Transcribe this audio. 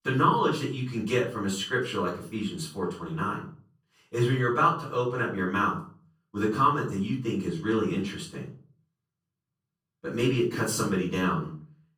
the knowledge that you can get from a scripture like ephesians 4.29 is when you're about to open up your mouth with a comment that you think is really interesting but maybe it cuts somebody down